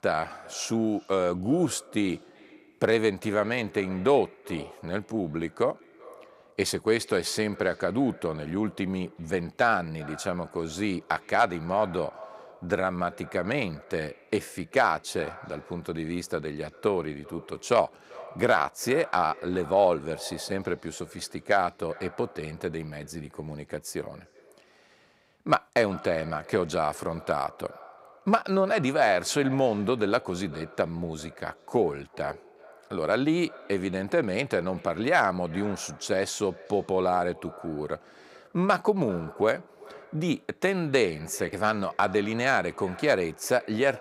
su eh, gusti preventivamente indotti nel pubblico, e se questo è sempre accaduto negli ultimi vent'anni, diciamo così, accade in modo drammaticamente efficace dal punto di vista degli attori di tutto ciò. Grazie all'evolversi sempre più sofisticato e potente dei mezzi di comunicazione. Ma è un tema che ho già affrontato. Ma non è diverso il mondo della cosiddetta musica colta. Allora lì evidentemente non parliamo di un successo popolare to court, ma comunque di tendenze che vanno a delineare con chiarezza gli